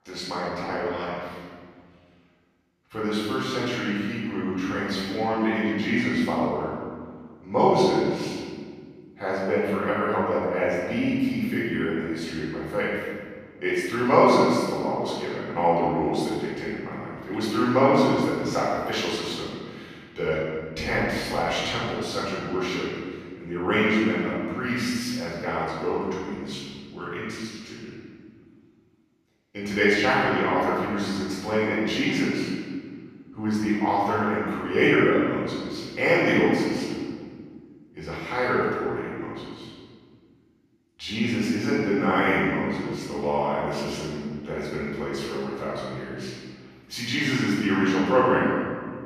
my entire life. For this first century Hebrew transformed into Jesus follower, Moses has been forever held up as the key figure in the history of my faith. It's through Moses the law was given and all the rules that dictated my life. It was through Moses that the sacrificial system, the tent slash temple centered worship, and the arrangement of priests as God's go betweens were instituted. In today's chapter, the author of Hebrews is explaining that Jesus, who is the author and creator of Moses and the old system, is a higher authority of Moses. Jesus isn't denying Moses the law and the system that has been in place for over a thousand years. See, Jesus is the original programmer